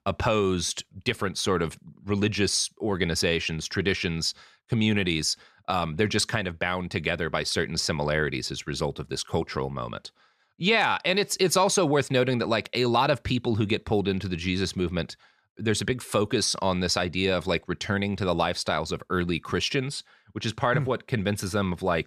opposed different sort of religious organizations, traditions, communities. Um, they're just kind of bound together by certain similarities as a result of this cultural moment, yeah. and it's it's also worth noting that, like a lot of people who get pulled into the Jesus movement, there's a big focus on this idea of like returning to the lifestyles of early Christians, which is part of what convinces them of